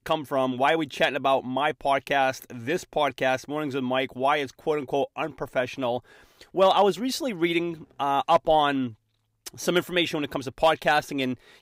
come from? Why are we chatting about my podcast, this podcast, mornings with Mike? Why is quote unquote unprofessional? Well, I was recently reading uh, up on some information when it comes to podcasting and